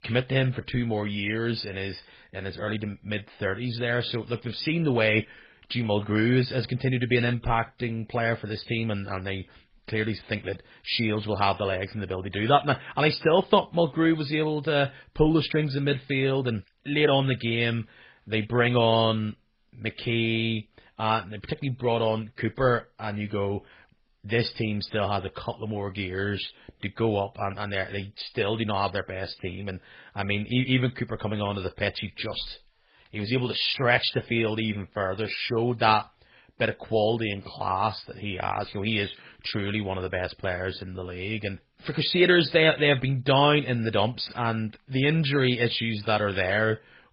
commit to him for two more years in his, in his early to mid 30s there. So, look, they've seen the way G. Mulgrew has continued to be an impacting player for this team and, and they. Clearly, think that Shields will have the legs and the ability to do that, and I, and I still thought Mulgrew was able to pull the strings in midfield. And later on the game, they bring on McKee, and they particularly brought on Cooper. And you go, this team still has a couple of more gears to go up, and and they still do not have their best team. And I mean, even Cooper coming on onto the pitch, he just he was able to stretch the field even further, showed that. Bit of quality and class that he has. You know, he is truly one of the best players in the league. And for Crusaders, they, they have been down in the dumps, and the injury issues that are there